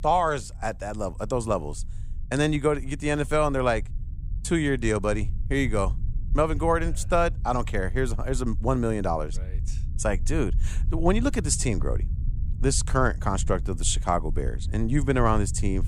at that level at those levels and then you go to you get the nfl and they're like Two year deal, buddy. Here you go, Melvin Gordon, stud. I don't care. Here's here's a one million dollars. It's like, dude, when you look at this team, Grody, this current construct of the Chicago Bears, and you've been around this team